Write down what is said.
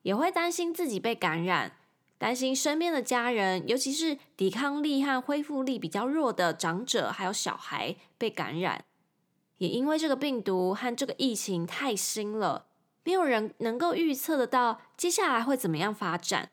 也会担心自己被感染，担心身边的家人，尤其是抵抗力和恢复力比较弱的长者还有小孩被感染。也因为这个病毒和这个疫情太新了，没有人能够预测得到接下来会怎么样发展